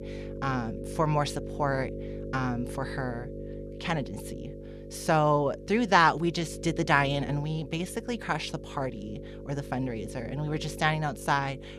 um, for more support um, for her candidacy. So, through that, we just did the die-in, and we basically crushed the party or the fundraiser, and we were just standing outside